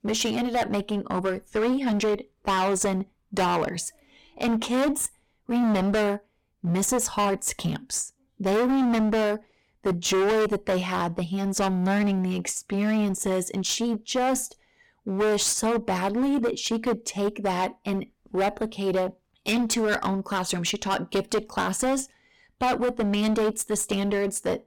but she ended up making over $300000 dollars and kids remember mrs hart's camps they remember the joy that they had the hands-on learning the experiences and she just wished so badly that she could take that and replicate it into her own classroom she taught gifted classes but with the mandates the standards that